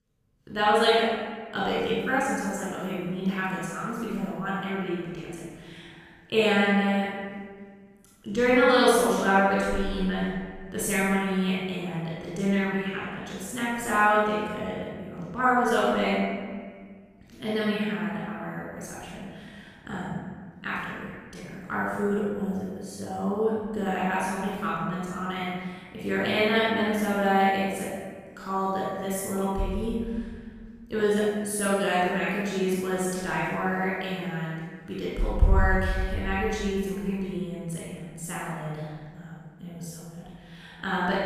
that was like a big thing for us. And so I was like, okay, we need to have good songs because I want everybody to be dancing. And uh, during that little social hour between the ceremony and the dinner, we had a bunch of snacks out. They could, you know, the bar was open. And then we had our reception um, after dinner. Our food was so good. I got so many compliments on it. If you're in Minnesota, it's called This Little Piggy. It was so good. Their mac and cheese was to die for, and we did pulled pork and mac and cheese and green beans and salad. Um, it was so good. Uh, but,